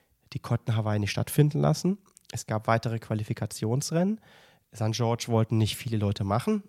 Die konnten Hawaii nicht stattfinden lassen. Es gab weitere Qualifikationsrennen. St. George wollten nicht viele Leute machen.